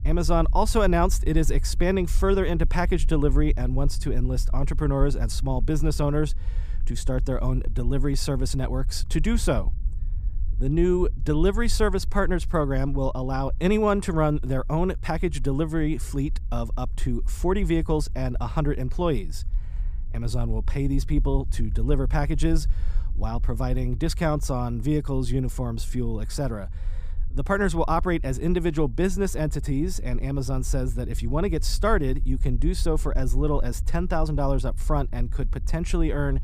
Amazon also announced it is expanding further into package delivery and wants to enlist entrepreneurs and small business owners to start their own delivery service networks to do so. The new Delivery Service Partners program will allow anyone to run their own package delivery fleet of up to 40 vehicles and 100 employees. Amazon will pay these people to deliver packages while providing discounts on vehicles, uniforms, fuel, etc the partners will operate as individual business entities and amazon says that if you want to get started you can do so for as little as $10000 up front and could potentially earn